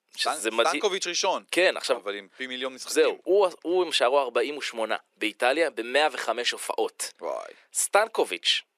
שזה סטנקוביץ' מדי... ראשון. כן, עכשיו... אבל עם פי מיליון משחקים. זהו, הוא, הוא עם שערו 48 באיטליה ב-105 הופעות. וואי. סטנקוביץ',